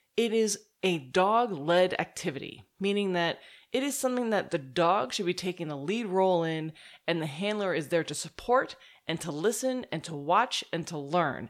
it is a dog led activity, meaning that it is something that the dog should be taking the lead role in and the handler is there to support and to listen and to watch and to learn,